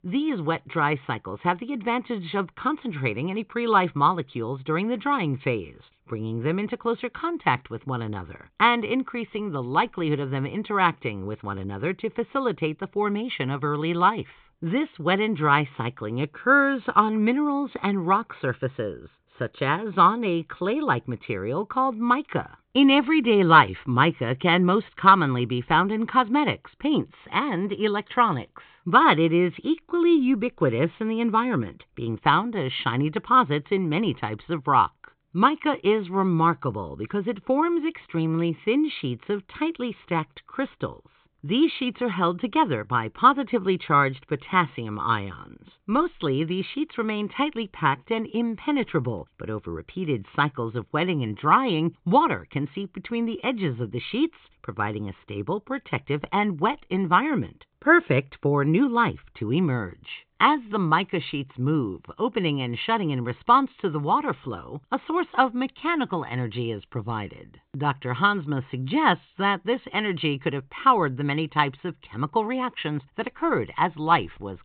These wet-dry cycles have the advantage of concentrating any pre-life molecules during the drying phase, bringing them into closer contact with one another, and increasing the likelihood of them interacting with one another to facilitate the formation of early life. This wet and dry cycling occurs on minerals and rock surfaces such as on a clay-like material called mica. In everyday life, mica can most commonly be found in cosmetics, paints, and electronics, but it is equally ubiquitous in the environment, being found as shiny deposits in many types of rock. Mica is remarkable because it forms extremely thin sheets of tightly stacked crystals. These sheets are held together by positively charged potassium ions. Mostly, these sheets remain tightly packed and impenetrable, but over repeated cycles of wetting and drying, water can seep between the edges of the sheets, providing a stable, protective, and wet environment. Perfect for new life to emerge. As the mica sheets move, opening and shutting in response to the water flow, a source of mechanical energy is provided. Dr. Hansma suggests that this energy could have powered the many types of chemical reactions that occurred as life was